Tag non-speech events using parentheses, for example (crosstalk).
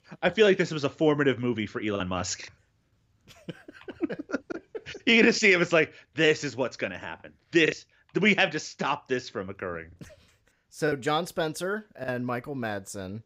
i feel like this was a formative movie for elon musk (laughs) (laughs) you're gonna see if it's like this is what's gonna happen this. We have to stop this from occurring. So John Spencer and Michael Madsen